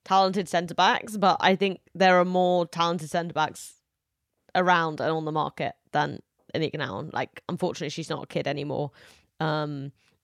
talented centre backs, but I think there are more talented centre backs around and on the market than now. Like, unfortunately, she's not a kid anymore, um,